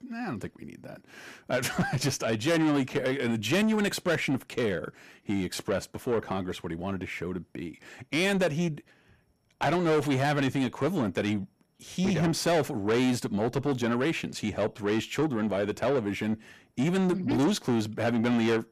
nah, I don't think we need that. I, I just, I genuinely care. And a genuine expression of care he expressed before Congress what he wanted his show to be. And that he, I don't know if we have anything equivalent that he, he himself raised multiple generations. He helped raise children via the television. Even the mm-hmm. Blues Clues, having been on the air